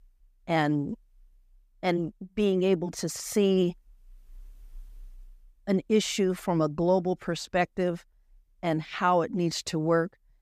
and and being able to see an issue from a global perspective and how it needs to work.